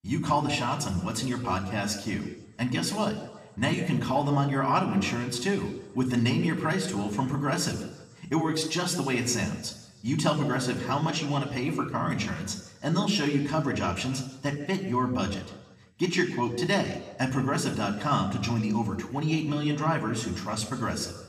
you call the shots on what's in your podcast queue. And guess what? Now you can call them on your auto insurance too with the Name Your Price tool from Progressive. It works just the way it sounds. You tell Progressive how much you want to pay for car insurance, and they'll show you coverage options that fit your budget. Get your quote today at progressive.com to join the over 28 million drivers who trust Progressive.